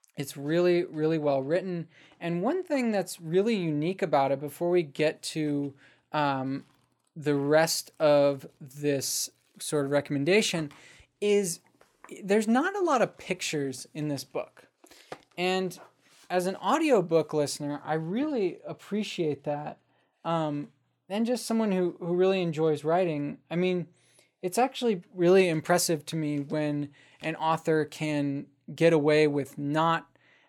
it's really, really well written. And one thing that's really unique about it, before we get to um, the rest of this sort of recommendation, is there's not a lot of pictures in this book. And as an audiobook listener, I really appreciate that. Um, and just someone who, who really enjoys writing, I mean, it's actually really impressive to me when an author can get away with not